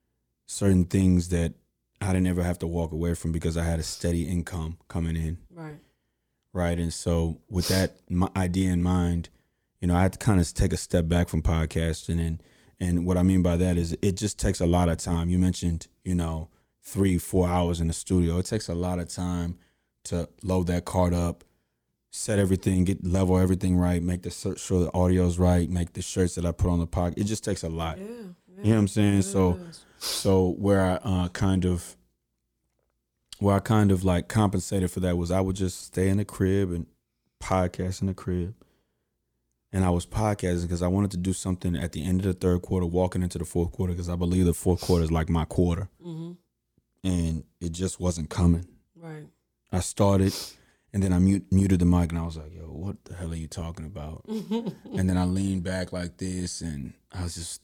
certain things that I didn't ever have to walk away from because I had a steady income coming in right. Right, and so with that idea in mind, you know, I had to kind of take a step back from podcasting, and and what I mean by that is it just takes a lot of time. You mentioned, you know, three four hours in the studio. It takes a lot of time to load that card up, set everything, get level everything right, make the sure the audio's right, make the shirts that I put on the podcast. It just takes a lot. Yeah, yeah, you know what I'm saying. So, so where I uh, kind of where I kind of like compensated for that was I would just stay in the crib and podcast in the crib, and I was podcasting because I wanted to do something at the end of the third quarter, walking into the fourth quarter because I believe the fourth quarter is like my quarter, mm-hmm. and it just wasn't coming. Right. I started and then I mute, muted the mic and I was like, "Yo, what the hell are you talking about?" and then I leaned back like this and I was just